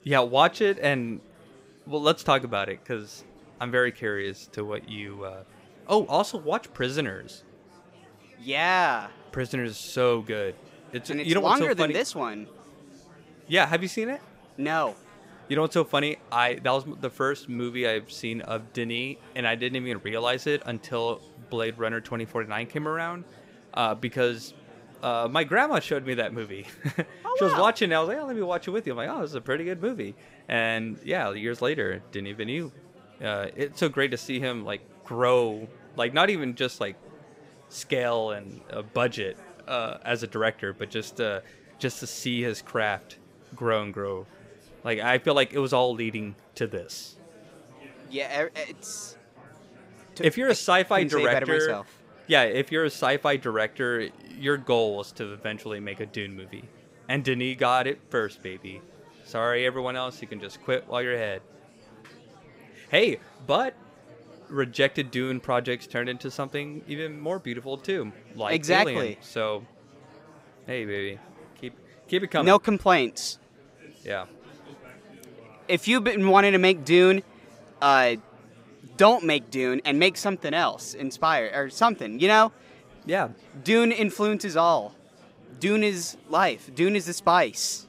Yeah. Watch it, and well, let's talk about it because I'm very curious to what you. Uh... Oh, also watch Prisoners. Yeah. Prisoners is so good. It's, and it's you know longer so than this one. Yeah, have you seen it? No. You know what's so funny? I that was the first movie I've seen of Denis, and I didn't even realize it until Blade Runner twenty forty nine came around, uh, because uh, my grandma showed me that movie. Oh, she wow. was watching, and I was like, oh, "Let me watch it with you." I'm like, "Oh, this is a pretty good movie." And yeah, years later, Denis Venue, Uh it's so great to see him like grow, like not even just like scale and uh, budget uh, as a director, but just uh just to see his craft. Grow and grow, like I feel like it was all leading to this. Yeah, it's. If you're a sci-fi director, yeah. If you're a sci-fi director, your goal is to eventually make a Dune movie. And Denis got it first, baby. Sorry, everyone else, you can just quit while you're ahead. Hey, but rejected Dune projects turned into something even more beautiful too, like exactly Alien. So, hey, baby, keep keep it coming. No complaints. Yeah. If you've been wanting to make Dune, uh don't make Dune and make something else inspire or something, you know? Yeah. Dune influences all. Dune is life. Dune is the spice.